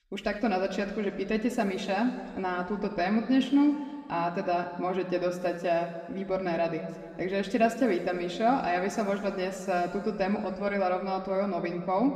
už takto na začiatku, že pýtajte sa Miša na túto tému dnešnú a teda môžete dostať výborné rady. Takže ešte raz ťa vítam, Mišo, a ja by som možno dnes túto tému otvorila rovno tvojou novinkou,